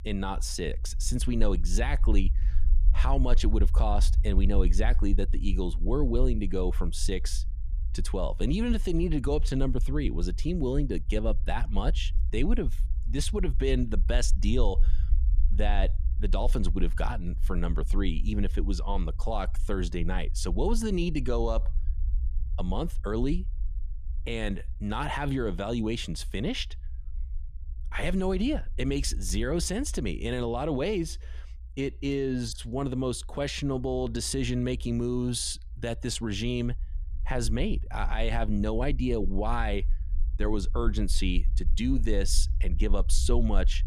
and not six? Since we know exactly how much it would have cost and we know exactly that the Eagles were willing to go from six. To 12. And even if they needed to go up to number three, was a team willing to give up that much? They would have, this would have been the best deal that the Dolphins would have gotten for number three, even if it was on the clock Thursday night. So, what was the need to go up a month early and not have your evaluations finished? I have no idea. It makes zero sense to me. And in a lot of ways, it is one of the most questionable decision making moves that this regime. Has made. I have no idea why there was urgency to do this and give up so much